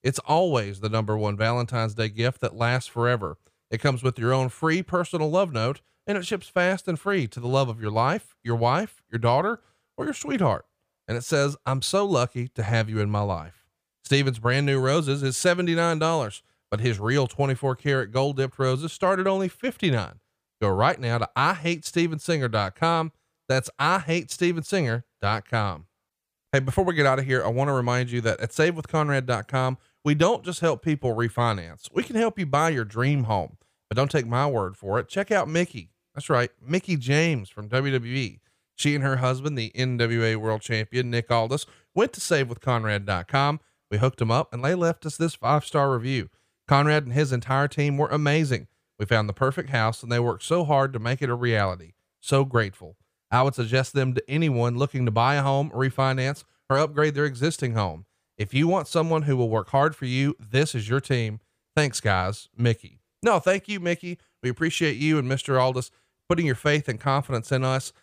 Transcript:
It's always the number one Valentine's Day gift that lasts forever. It comes with your own free personal love note and it ships fast and free to the love of your life, your wife, your daughter, or your sweetheart. And it says, I'm so lucky to have you in my life. Steven's brand new roses is $79, but his real 24 karat gold dipped roses started only $59. Go right now to IHateStevensinger.com. That's IHateStevensinger.com. Hey, before we get out of here, I want to remind you that at SaveWithConrad.com, we don't just help people refinance. We can help you buy your dream home. But don't take my word for it. Check out Mickey. That's right, Mickey James from WWE. She and her husband, the NWA World Champion, Nick Aldus, went to SaveWithConrad.com. We hooked them up, and they left us this five-star review. Conrad and his entire team were amazing. We found the perfect house, and they worked so hard to make it a reality. So grateful. I would suggest them to anyone looking to buy a home, refinance, or upgrade their existing home. If you want someone who will work hard for you, this is your team. Thanks, guys. Mickey. No, thank you, Mickey. We appreciate you and Mr. Aldous putting your faith and confidence in us.